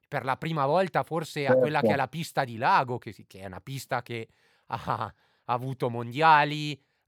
per la prima volta. Forse certo. a quella che è la pista di Lago, che, che è una pista che ha, ha avuto mondiali,